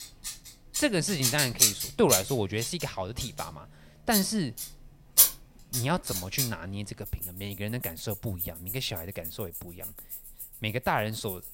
这个事情当然可以说，对我来说，我觉得是一个好的体罚嘛。但是你要怎么去拿捏这个平衡？每个人的感受不一样，每个小孩的感受也不一样，每个大人所